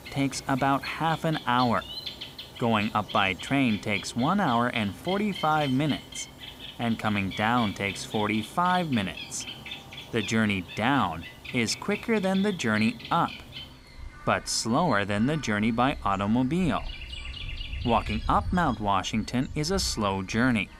takes about half an hour. Going up by train takes 1 hour and 45 minutes, and coming down takes 45 minutes. The journey down is quicker than the journey up, but slower than the journey by automobile. Walking up Mount Washington is a slow journey.